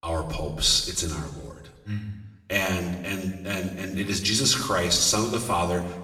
our popes; it's in our Lord, mm-hmm. and and and and it is Jesus Christ, Son of the Father,